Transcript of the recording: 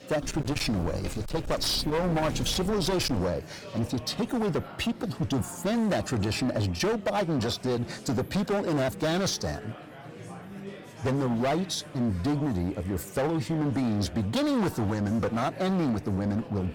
that tradition away, if you take that slow march of civilization away, and if you take away the people who defend that tradition, as Joe Biden just did to the people in Afghanistan, then the rights and dignity of your fellow human beings, beginning with the women but not ending with the women, will